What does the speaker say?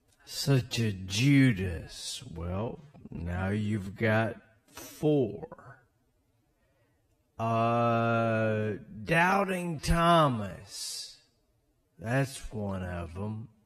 such a judas well now you've got four uh doubting thomas that's one of them